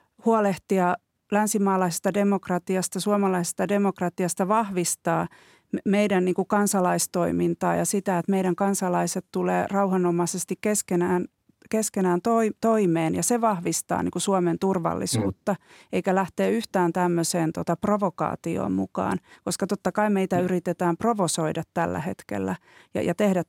huolehtia länsimaalaisesta demokratiasta, suomalaisesta demokratiasta vahvistaa meidän niin kuin kansalaistoimintaa ja sitä, että meidän kansalaiset tulee rauhanomaisesti keskenään keskenään toimeen ja se vahvistaa niin kuin Suomen turvallisuutta eikä lähtee yhtään tämmöiseen tota, provokaatioon mukaan, koska totta kai meitä yritetään provosoida tällä hetkellä ja, ja tehdä